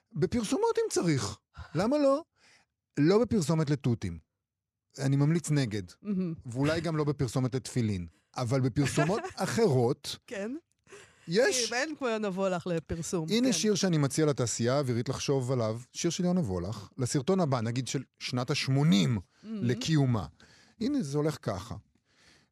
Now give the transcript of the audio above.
בפרסומות אם צריך, למה לא? לא בפרסומת לתותים. אני ממליץ נגד. ואולי גם לא בפרסומת לתפילין. אבל בפרסומות אחרות, כן. יש... כן, ואין כמו יונה וולך לפרסום. הנה שיר שאני מציע לתעשייה האווירית לחשוב עליו, שיר של יונה וולך, לסרטון הבא, נגיד של שנת ה-80 לקיומה. הנה, זה הולך ככה.